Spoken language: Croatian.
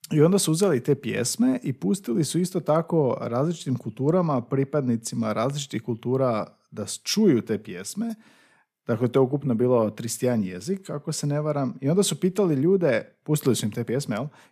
I onda su uzeli te pjesme i pustili su isto tako različitim kulturama, pripadnicima različitih kultura da čuju te pjesme. Dakle, to je ukupno bilo tristijan jezik, ako se ne varam. I onda su pitali ljude, pustili su im te pjesme ali,